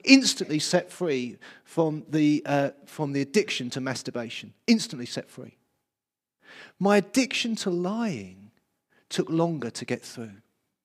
instantly set free from the, uh, from the addiction to masturbation instantly set free my addiction to lying took longer to get through